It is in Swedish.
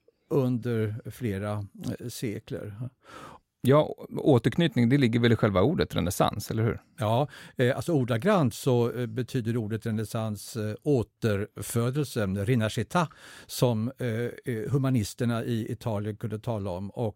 under flera sekler. Ja, Återknytning, det ligger väl i själva ordet renässans, eller hur? Ja, eh, alltså ordagrant så eh, betyder ordet renässans eh, återfödelse, rinascita, som eh, humanisterna i Italien kunde tala om.